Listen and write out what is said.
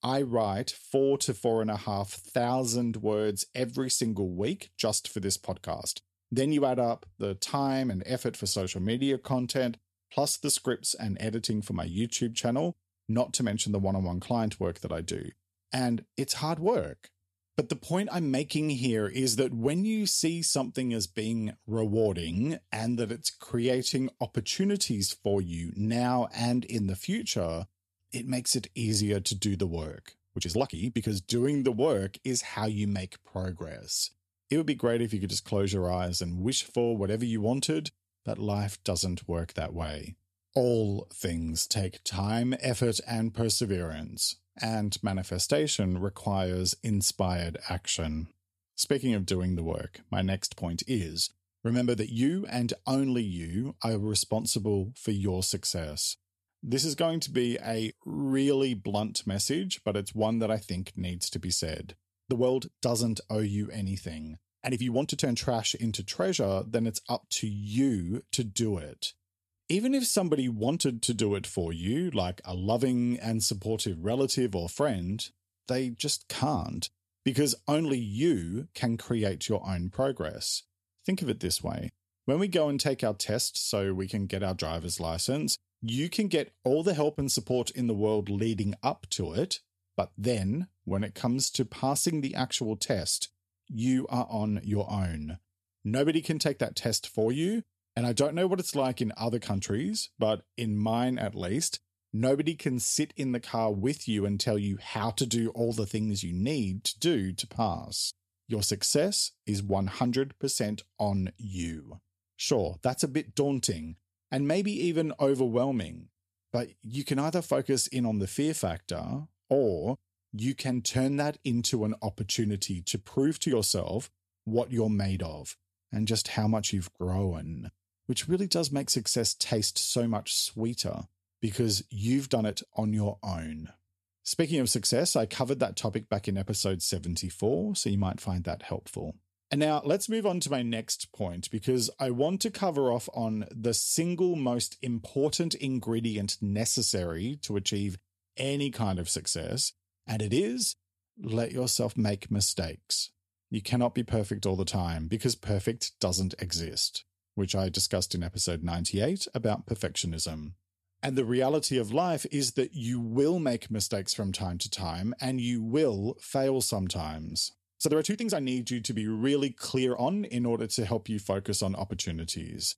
I write four to four and a half thousand words every single week just for this podcast. Then you add up the time and effort for social media content, plus the scripts and editing for my YouTube channel, not to mention the one-on-one client work that I do. And it's hard work. But the point I'm making here is that when you see something as being rewarding and that it's creating opportunities for you now and in the future, it makes it easier to do the work, which is lucky because doing the work is how you make progress. It would be great if you could just close your eyes and wish for whatever you wanted, but life doesn't work that way. All things take time, effort, and perseverance, and manifestation requires inspired action. Speaking of doing the work, my next point is remember that you and only you are responsible for your success. This is going to be a really blunt message, but it's one that I think needs to be said. The world doesn't owe you anything. And if you want to turn trash into treasure, then it's up to you to do it. Even if somebody wanted to do it for you, like a loving and supportive relative or friend, they just can't because only you can create your own progress. Think of it this way when we go and take our test so we can get our driver's license, you can get all the help and support in the world leading up to it. But then, when it comes to passing the actual test, you are on your own. Nobody can take that test for you. And I don't know what it's like in other countries, but in mine at least, nobody can sit in the car with you and tell you how to do all the things you need to do to pass. Your success is 100% on you. Sure, that's a bit daunting and maybe even overwhelming, but you can either focus in on the fear factor or you can turn that into an opportunity to prove to yourself what you're made of and just how much you've grown which really does make success taste so much sweeter because you've done it on your own speaking of success i covered that topic back in episode 74 so you might find that helpful and now let's move on to my next point because i want to cover off on the single most important ingredient necessary to achieve any kind of success. And it is let yourself make mistakes. You cannot be perfect all the time because perfect doesn't exist, which I discussed in episode 98 about perfectionism. And the reality of life is that you will make mistakes from time to time and you will fail sometimes. So there are two things I need you to be really clear on in order to help you focus on opportunities.